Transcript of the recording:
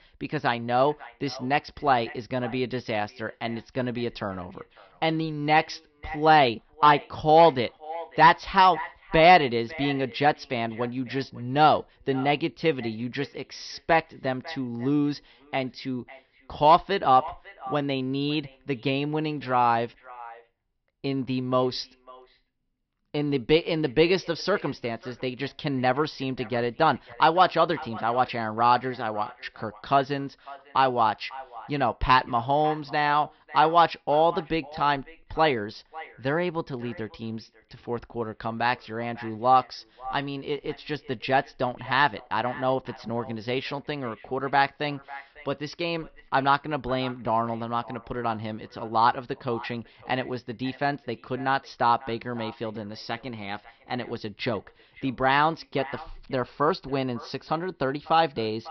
because I know this next play is gonna be a disaster and it's gonna be a turnover. And the next play I called it. That's how bad it is being a Jets fan when you just know the negativity, you just expect them to lose and to cough it up when they need the game winning drive in the most in the, bi- in the biggest of circumstances, they just can never seem to get it done. I watch other teams. I watch Aaron Rodgers. I watch Kirk Cousins. I watch, you know, Pat Mahomes now. I watch all the big time players. They're able to lead their teams to fourth quarter comebacks. You're Andrew Lux. I mean, it, it's just the Jets don't have it. I don't know if it's an organizational thing or a quarterback thing, but this game. I'm not going to blame Darnold. I'm not going to put it on him. It's a lot of the coaching, and it was the defense. They could not stop Baker Mayfield in the second half, and it was a joke. The Browns get the, their first win in 635 days,